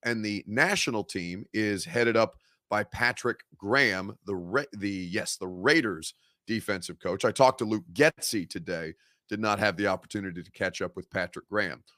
and the national team is headed up. By Patrick Graham, the, the yes, the Raiders' defensive coach. I talked to Luke Getzey today. Did not have the opportunity to catch up with Patrick Graham.